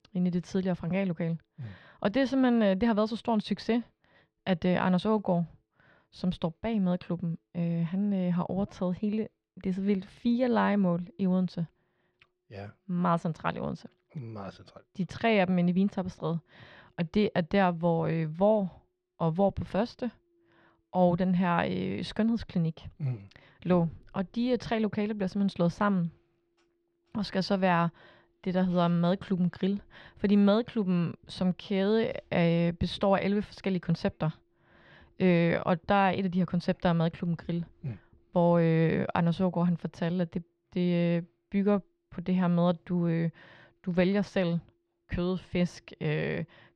inde i det tidligere Frank lokal. Mm. Og det, er simpelthen, det har været så stort en succes, at uh, Anders Aargård, som står bag Madklubben, uh, han uh, har overtaget hele... Det er så vildt fire legemål i Odense. Ja. Yeah. Meget centralt i Odense. Meget centralt. De tre af dem inde i Vintabestredet. Og det er der, hvor hvor øh, og hvor på første Og den her øh, Skønhedsklinik mm. lå. Og de øh, tre lokaler bliver simpelthen slået sammen. Og skal så være det, der hedder Madklubben Grill. Fordi Madklubben som kæde øh, består af 11 forskellige koncepter. Øh, og der er et af de her koncepter er Madklubben Grill. Mm hvor øh, går han fortalte, at det, det bygger på det her med, at du, øh, du vælger selv kød, fisk,